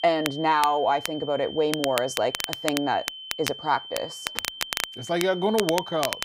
And now I think about it way more as like a thing that is a practice. It's like you're gonna work out.